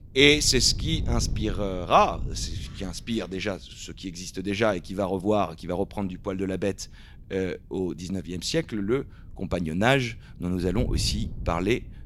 et c'est ce qui inspirera, c'est ce qui inspire déjà ce qui existe déjà et qui va revoir, qui va reprendre du poil de la bête euh, au XIXe siècle, le compagnonnage dont nous allons aussi parler